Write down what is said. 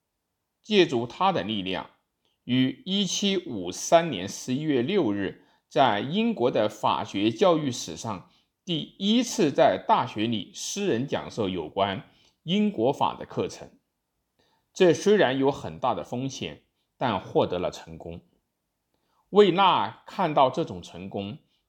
借助他的力量，于1753年11月6日，在英国的法学教育史上，第一次在大学里私人讲授有关英国法的课程。这虽然有很大的风险，但获得了成功。魏娜看到这种成功